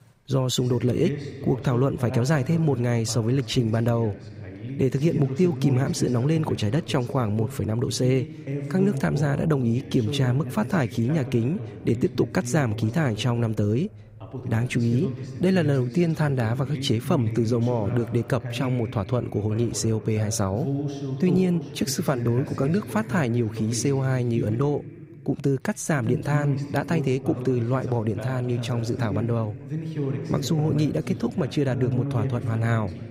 Do xung đột lợi ích, cuộc thảo luận phải kéo dài thêm một ngày so với lịch trình ban đầu. Để thực hiện mục tiêu kìm hãm sự nóng lên của trái đất trong khoảng 1,5 độ C, các nước tham gia đã đồng ý kiểm tra mức phát thải khí nhà kính để tiếp tục cắt giảm khí thải trong năm tới. Đáng chú ý, đây là lần đầu tiên than đá và các chế phẩm từ dầu mỏ được đề cập trong một thỏa thuận của Hội nghị COP26. Tuy nhiên, trước sự phản đối của các nước phát thải nhiều khí CO2 như Ấn Độ, cụm từ cắt giảm điện than đã thay thế cụm từ loại bỏ điện than như trong dự thảo ban đầu. Mặc dù hội nghị đã kết thúc mà chưa đạt được một thỏa thuận hoàn hảo